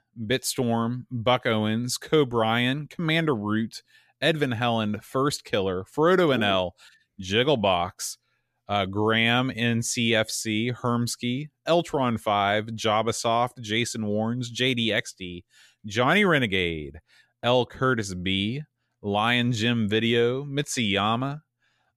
Bitstorm. Buck Owens. Cobrian, Commander Root. Edvin Helen. First Killer. Frodo Ooh. and L. Jigglebox. Uh, Graham. NCFC. Hermsky, Eltron5. Jabasoft. Jason Warns. JDXD. Johnny Renegade. L Curtis B. Lion Gym Video Mitsuyama.